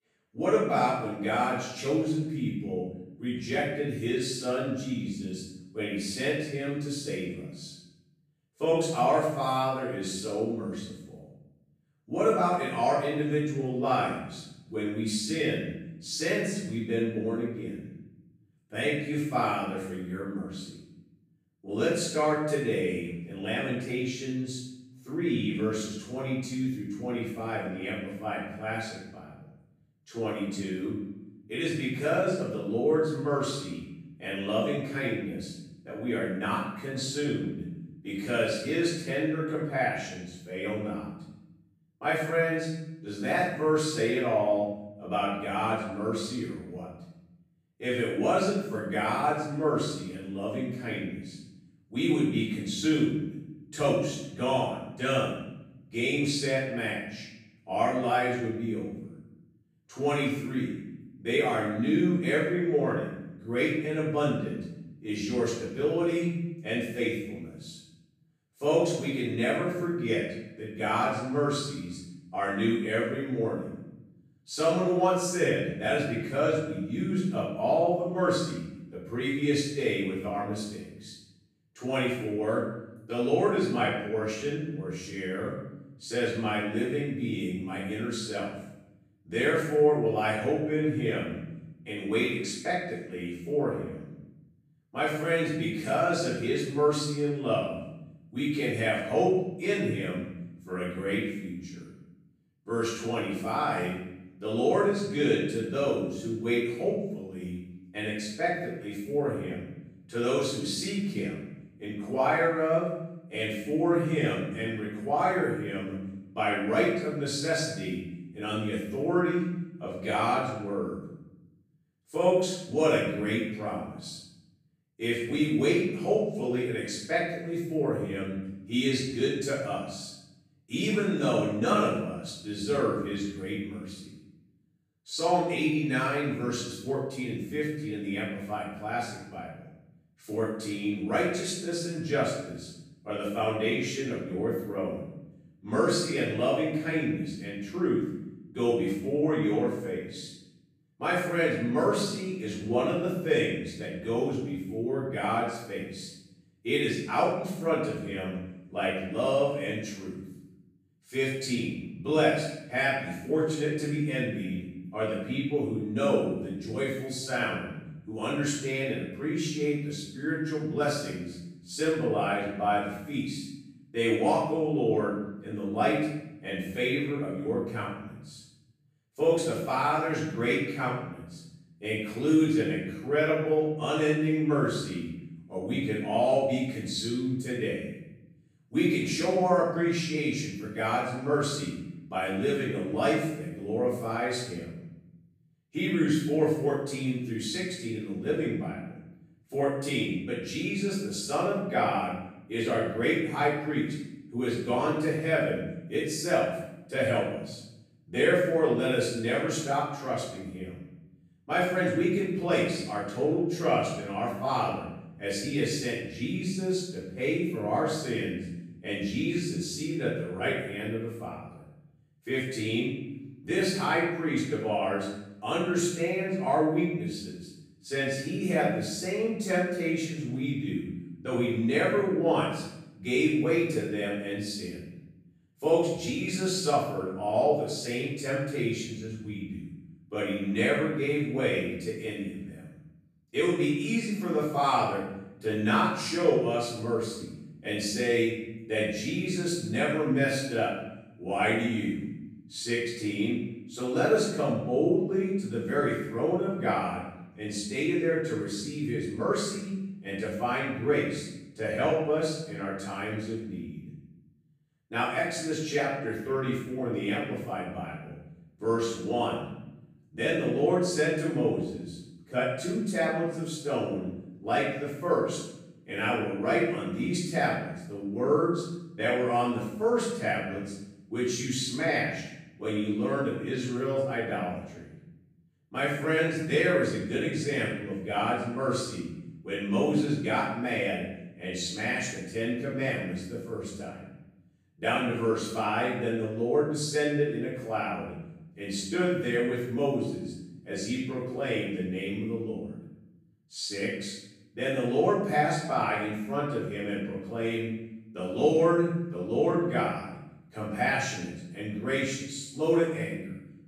what about when God's chosen people rejected his son Jesus when he sent him to save us? Folks, our Father is so merciful. What about in our individual lives when we sinned since we've been born again? Thank you, Father, for your mercy. Well, let's start today in Lamentations 3, verses 22 through 25 in the Amplified Classic Bible. 22, it is because of the Lord's mercy and loving kindness that we are not consumed, because his tender compassions fail not. My friends, does that verse say it all about God's mercy or what? If it wasn't for God's mercy and loving kindness, we would be consumed, toast, gone, done, game set match. Our lives would be over. 23. They are new every morning. Great and abundant is your stability and faithfulness. Folks, we can never forget that God's mercies are new every morning. Someone once said that is because we used up all the mercy the previous day with our mistakes. 24. The Lord is my portion or share, says my living being, my inner self. Therefore will I hope in Him and wait expectantly for Him. My friends, because of His mercy and love, we can have hope in Him for a great future. Verse 25 The Lord is good to those who wait hopefully and expectantly for Him, to those who seek Him, inquire of and for Him, and require Him by right of necessity and on the authority of God's Word. Folks, what a great promise! If we wait hopefully and expectantly for him, he is good to us, even though none of us deserve his great mercy. Psalm 89, verses 14 and 15 in the Amplified Classic Bible 14, Righteousness and justice are the foundation of your throne. Mercy and loving kindness and truth go before your face. My friends, mercy is one of the things that goes before God's face. It is out in front of Him like love and truth. 15. Blessed, happy, fortunate to be envied are the people who know the joyful sound, who understand and appreciate the spiritual blessings symbolized by the feast. They walk, O oh Lord, in the light and favor of your countenance. Folks, the Father's great countenance includes an incredible, unending mercy, or we could all be consumed today. We can show our appreciation for God's mercy by living a life that glorifies Him. Hebrews 4 14 through 16 in the Living Bible 14, but Jesus, the Son of God, is our great high priest who has gone to heaven itself to help us. Therefore, let us never stop trusting Him. My friends, we can place our total trust in our Father as He has sent Jesus to pay for our sins, and Jesus is seated at the right hand of the Father. 15. This high priest of ours understands our weaknesses, since He had the same temptations we do, though He never once gave way to them and sinned. Folks, Jesus suffered all the same temptations as we do, but he never gave way to any of them. It would be easy for the Father to not show us mercy and say, That Jesus never messed up. Why do you? 16. So let us come boldly to the very throne of God and stay there to receive his mercy and to find grace to help us in our times of need. Now, Exodus chapter 34 in the Amplified Bible, verse 1 Then the Lord said to Moses, Cut two tablets of stone like the first, and I will write on these tablets the words that were on the first tablets which you smashed when you learned of Israel's idolatry. My friends, there is a good example of God's mercy when Moses got mad and smashed the Ten Commandments the first time down to verse five then the lord descended in a cloud and stood there with moses as he proclaimed the name of the lord six then the lord passed by in front of him and proclaimed the lord the lord god compassionate and gracious slow to anger